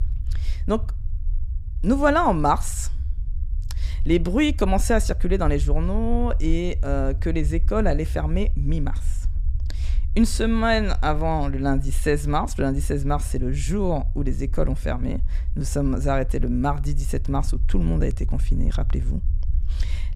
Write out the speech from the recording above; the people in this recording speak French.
Donc, nous voilà en mars. Les bruits commençaient à circuler dans les journaux et euh, que les écoles allaient fermer mi-mars. Une semaine avant le lundi 16 mars, le lundi 16 mars, c'est le jour où les écoles ont fermé. Nous sommes arrêtés le mardi 17 mars où tout le monde a été confiné. Rappelez-vous.